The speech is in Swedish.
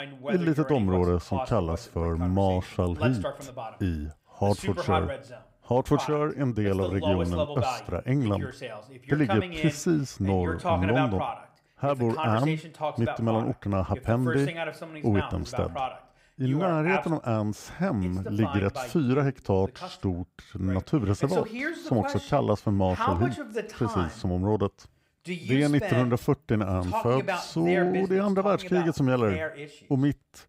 i ett litet område som kallas för Marshall Heat i Hertfordshire. Hertfordshire är en del av regionen östra England. Det ligger precis norr om London. Här bor Anne, mitt emellan orterna Hapendi och Wittamstead. I närheten av Annes hem ligger ett fyra hektar stort naturreservat som också kallas för Marshall Heat precis som området. Det är 1940 när Anne så det är andra världskriget som gäller och mitt